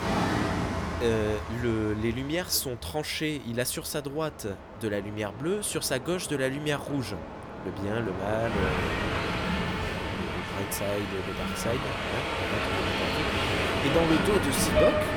le, les lumières sont tranchées. Il a sur sa droite de la lumière bleue, sur sa gauche de la lumière rouge. Le bien, le mal... Euh le bright side le dark side hein voilà tout le monde a compris et dans le dos de Sibok,